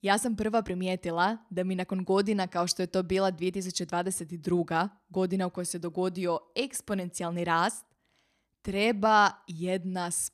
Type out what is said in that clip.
Ja sam prva primijetila da mi nakon godina kao što je to bila 2022. godina u kojoj se dogodio eksponencijalni rast, treba jedna